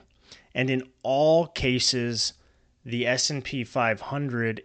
and in all cases the S&P 500